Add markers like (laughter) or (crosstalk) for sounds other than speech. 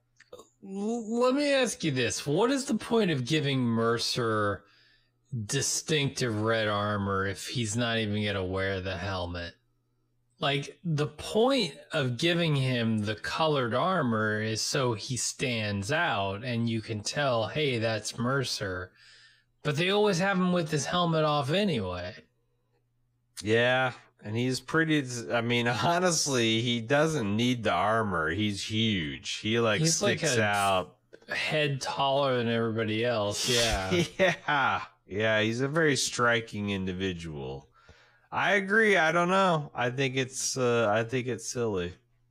Let me ask you this what is the point of giving Mercer distinctive red armor if he's not even going to wear the helmet? Like, the point of giving him the colored armor is so he stands out and you can tell, hey, that's Mercer. But they always have him with his helmet off anyway. Yeah, and he's pretty. I mean, honestly, he doesn't need the armor. He's huge. He like he's sticks like a out f- head taller than everybody else. Yeah, (laughs) yeah, yeah. He's a very striking individual. I agree. I don't know. I think it's. Uh, I think it's silly.